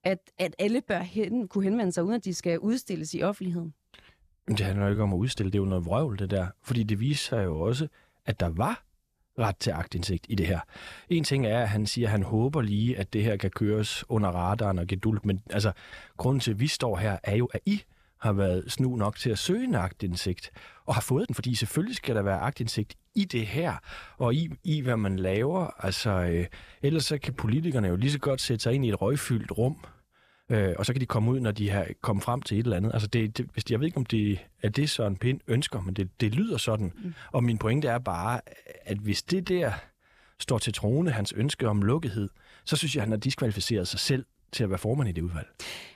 at, at alle bør hen, kunne henvende sig, uden at de skal udstilles i offentligheden? Men det handler jo ikke om at udstille. Det er jo noget vrøvl, det der. Fordi det viser sig jo også, at der var ret til aktindsigt i det her. En ting er, at han siger, at han håber lige, at det her kan køres under radaren og geduld. Men altså, grunden til, at vi står her, er jo, at I har været snu nok til at søge en aktindsigt og har fået den, fordi selvfølgelig skal der være agtindsigt i det her, og i, i hvad man laver. Altså, øh, ellers så kan politikerne jo lige så godt sætte sig ind i et røgfyldt rum, øh, og så kan de komme ud, når de har kommet frem til et eller andet. Altså, det, det, jeg ved ikke, om det er det, Søren Pind ønsker, men det, det lyder sådan. Mm. Og min pointe er bare, at hvis det der står til trone, hans ønske om lukkethed, så synes jeg, at han har diskvalificeret sig selv til at være formand i det udvalg.